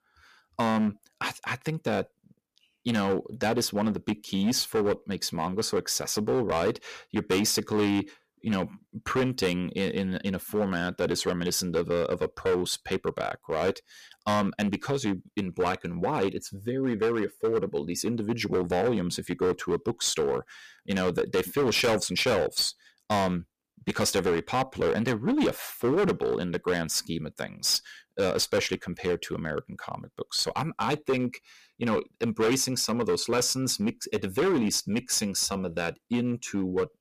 Um, I, th- I think that, you know that is one of the big keys for what makes manga so accessible, right? You're basically, you know, printing in, in in a format that is reminiscent of a of a prose paperback, right? Um, and because you in black and white, it's very very affordable. These individual volumes, if you go to a bookstore, you know that they, they fill shelves and shelves um, because they're very popular and they're really affordable in the grand scheme of things. Uh, especially compared to American comic books, so I'm I think you know embracing some of those lessons, mix at the very least, mixing some of that into what